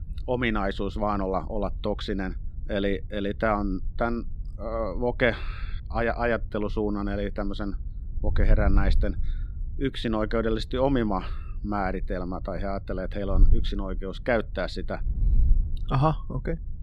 ominaisuus vaan olla, olla toksinen. Eli, eli tämä on tämän voke... Uh, aja ajattelusuunnan, eli tämmöisen yksin okay, yksinoikeudellisesti omima määritelmä, tai he ajattelevat, että heillä on yksinoikeus käyttää sitä. Aha, okay.